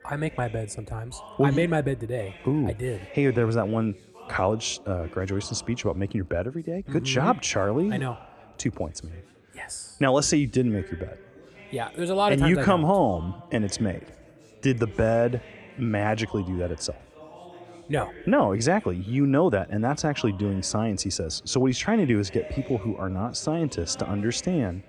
I make my bed sometimes. Well, I made you... my bed today. Ooh. I did. Hey, there was that one college uh, graduation speech about making your bed every day. Good mm-hmm. job, Charlie. I know. Two points, man. Yes. Now, let's say you didn't make your bed. Yeah, there's a lot of And times you I come helped. home and it's made. Did the bed magically do that itself? No. No, exactly. You know that. And that's actually doing science, he says. So, what he's trying to do is get people who are not scientists to understand.